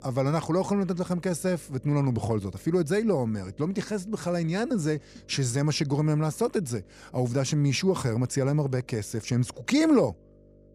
אבל אנחנו לא יכולים לתת לכם כסף, ותנו לנו בכל זאת. אפילו את זה היא לא אומרת. לא מתייחסת בכלל לעניין הזה, שזה מה שגורם להם לעשות את זה. העובדה שמישהו אחר מציע להם הרבה כסף, שהם זקוקים לו,